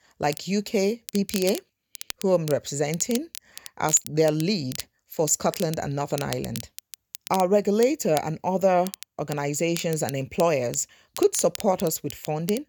Like UK BPA, who I'm representing as their lead for Scotland and Northern Ireland. Our regulator and other organizations and employers could support us with funding,